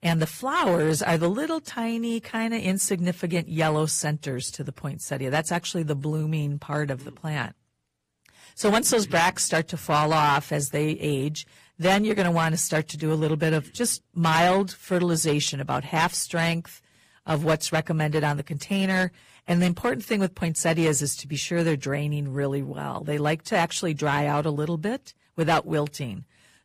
and the flowers are the little tiny kind of insignificant yellow centers to the point setia that's actually the blooming part of the plant so once those bracts start to fall off as they age then you're going to want to start to do a little bit of just mild fertilization about half strength of what's recommended on the container and the important thing with poinsettias is, is to be sure they're draining really well. They like to actually dry out a little bit without wilting.